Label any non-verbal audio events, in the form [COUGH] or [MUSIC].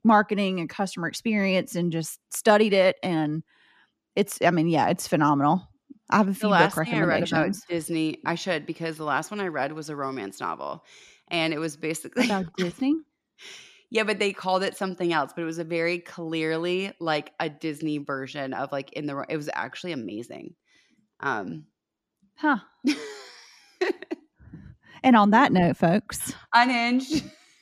marketing and customer experience, and just studied it. And it's, I mean, yeah, it's phenomenal. I have a the few last book recommendations. Thing I read about Disney, I should, because the last one I read was a romance novel, and it was basically about Disney. [LAUGHS] yeah, but they called it something else. But it was a very clearly like a Disney version of like in the. It was actually amazing. Um, huh. [LAUGHS] And on that note, folks, unhinged,